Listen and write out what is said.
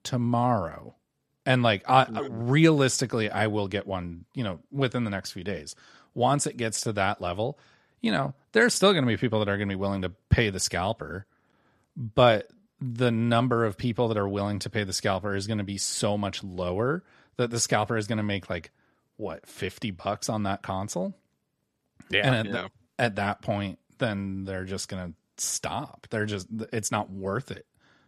tomorrow and like, I, I, realistically, I will get one. You know, within the next few days. Once it gets to that level, you know, there's still going to be people that are going to be willing to pay the scalper, but the number of people that are willing to pay the scalper is going to be so much lower that the scalper is going to make like what fifty bucks on that console. Yeah. And at, the, at that point, then they're just going to stop. They're just—it's not worth it